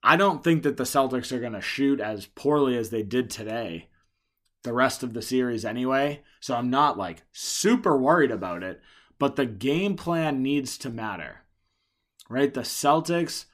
I don't think that the Celtics are going to shoot as poorly as they did today, the rest of the series anyway. So I'm not like super worried about it, but the game plan needs to matter, right? The Celtics